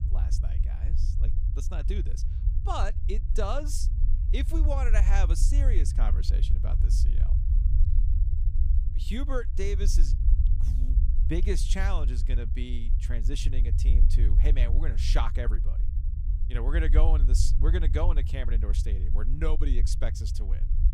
last night, guys. Like, let's not do this. But it does, if we wanted to have a serious conversation about this CL, Hubert Davis' gr- biggest challenge is going to be transitioning a team to, Hey, man, we're going to shock everybody. You know we're going to go into this, We're going to go into Cameron Indoor Stadium where nobody expects us to win.